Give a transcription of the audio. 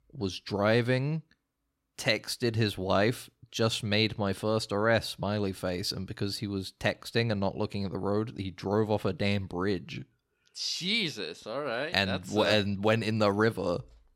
was driving, texted his wife just made my first arrest smiley face and because he was texting and not looking at the road he drove off a damn bridge jesus all right and, That's w- and went in the river